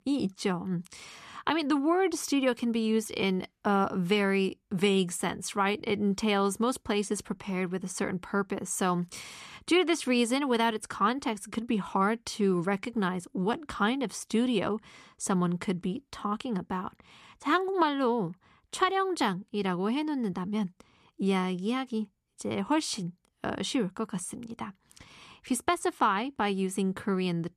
있죠. I mean, the word "studio" can be used in a very vague sense, right? It entails most places prepared with a certain purpose. So, Due to this reason, without its context, it could be hard to recognize what kind of studio someone could be talking about. 자, 한국말로 촬영장이라고 해놓는다면 이야기하기 이제 훨씬 어, 쉬울 것 같습니다. If you specify by using Korean the